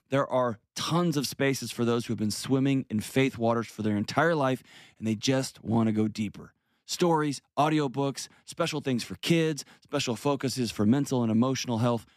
there are tons of spaces for those who have been swimming in faith waters for their entire life and they just want to go deeper. Stories, audiobooks, special things for kids, special focuses for mental and emotional health,